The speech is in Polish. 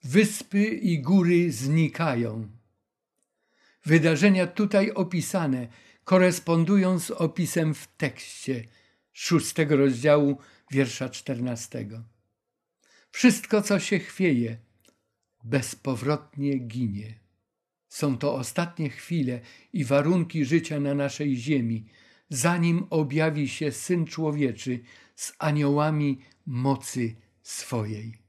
Wyspy i góry znikają. Wydarzenia tutaj opisane korespondują z opisem w tekście szóstego rozdziału, wiersza czternastego. Wszystko, co się chwieje, bezpowrotnie ginie. Są to ostatnie chwile i warunki życia na naszej ziemi, zanim objawi się syn człowieczy z aniołami mocy swojej.